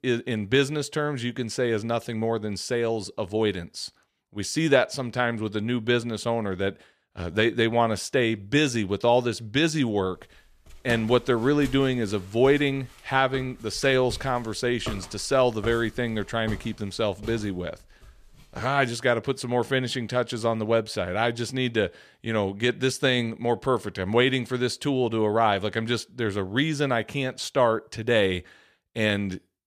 is, in business terms you can say is nothing more than sales avoidance we see that sometimes with a new business owner that uh, they they want to stay busy with all this busy work and what they're really doing is avoiding having the sales conversations to sell the very thing they're trying to keep themselves busy with I just got to put some more finishing touches on the website. I just need to, you know, get this thing more perfect. I'm waiting for this tool to arrive. Like I'm just, there's a reason I can't start today. And